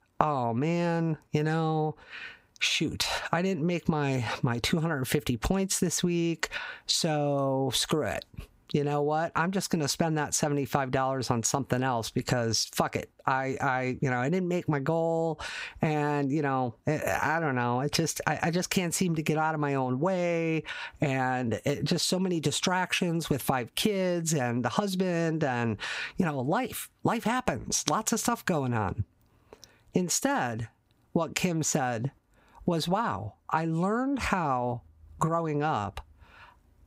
oh man you know shoot i didn't make my my 250 points this week so screw it you know what i'm just gonna spend that seventy five dollars on something else because fuck it. I, I, you know, I didn't make my goal, and you know, I, I don't know. It just, I, I just can't seem to get out of my own way, and it, just so many distractions with five kids and the husband, and you know, life. Life happens. Lots of stuff going on. Instead, what Kim said was, "Wow, I learned how growing up,